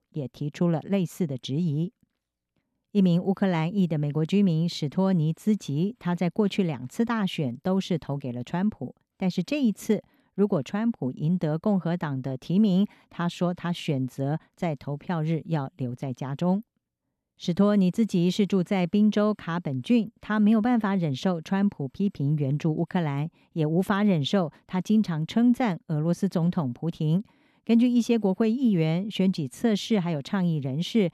也提出了类似的质疑。一名乌克兰裔的美国居民史托尼兹吉，他在过去两次大选都是投给了川普，但是这一次如果川普赢得共和党的提名，他说他选择在投票日要留在家中。史托尼自己是住在宾州卡本郡，他没有办法忍受川普批评援助乌克兰，也无法忍受他经常称赞俄罗斯总统普廷。根据一些国会议员、选举测试、还有倡议人士